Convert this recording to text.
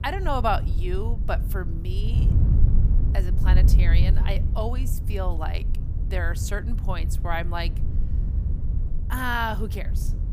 I don't know about you, but for me, as a planetarian, I always feel like there are certain points where I'm like, ah, who cares?